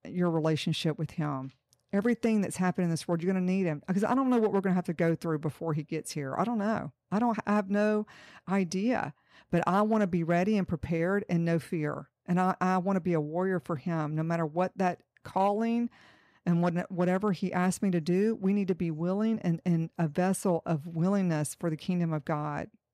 your relationship with Him. Everything that's happening in this world, you're going to need Him because I don't know what we're going to have to go through before He gets here. I don't know. I don't I have no idea, but I want to be ready and prepared and no fear. And I, I want to be a warrior for Him, no matter what that calling and what whatever He asked me to do. We need to be willing and in a vessel of willingness for the kingdom of God,